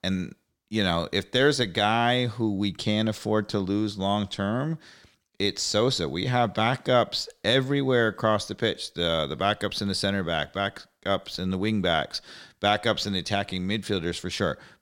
and you know, if there's a guy who we can't afford to lose long term, it's Sosa. We have backups everywhere across the pitch. The The backups in the center back, backups in the wing backs, backups in the attacking midfielders for sure.